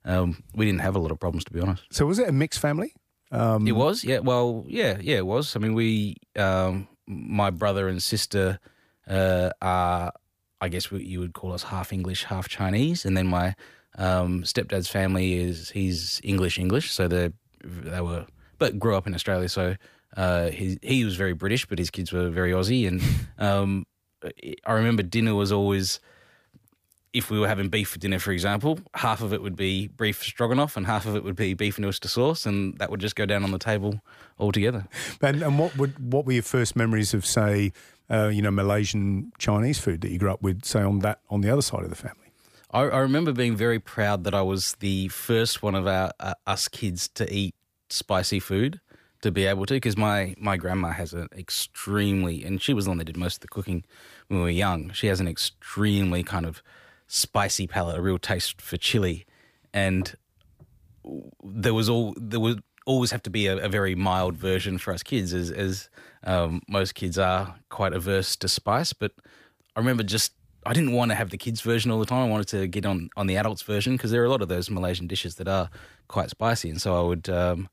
we didn't have a lot of problems, to be honest. So was it a mixed family? Um, it was, yeah. Well, yeah, yeah, it was. I mean, we, um, my brother and sister, uh, are I guess we, you would call us half English, half Chinese, and then my um, stepdad's family is hes English English, so they were, but grew up in Australia. So uh, his, he was very British, but his kids were very Aussie. And um, I remember dinner was always, if we were having beef for dinner, for example, half of it would be beef stroganoff and half of it would be beef and oyster sauce, and that would just go down on the table altogether. And, and what would what were your first memories of, say, uh, you know, Malaysian Chinese food that you grew up with, say, on, that, on the other side of the family? I remember being very proud that I was the first one of our uh, us kids to eat spicy food, to be able to, because my, my grandma has an extremely, and she was the one that did most of the cooking when we were young. She has an extremely kind of spicy palate, a real taste for chili, and there was all there would always have to be a, a very mild version for us kids, as, as um, most kids are quite averse to spice. But I remember just. I didn't want to have the kids' version all the time. I wanted to get on, on the adults' version because there are a lot of those Malaysian dishes that are quite spicy. And so I would um,